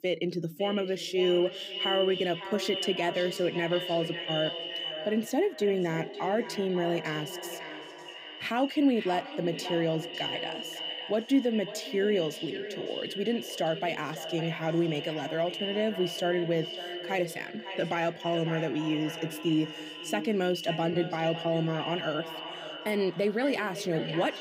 into the form of a shoe how are we going to push it together so it never falls apart but instead of doing that our team really asks how can we let the materials guide us what do the materials lean towards we didn't start by asking how do we make a leather alternative we started with chitosan the biopolymer that we use it's the second most abundant biopolymer on earth and they really asked, you know, what